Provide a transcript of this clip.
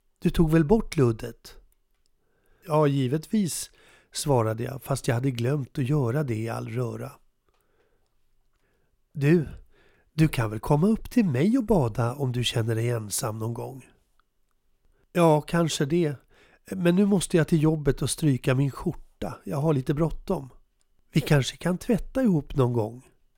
Du tog väl bort luddet? Ja, givetvis, svarade jag, fast jag hade glömt att göra det i all röra. Du, du kan väl komma upp till mig och bada om du känner dig ensam någon gång? Ja, kanske det. Men nu måste jag till jobbet och stryka min skjorta. Jag har lite bråttom. Vi kanske kan tvätta ihop någon gång?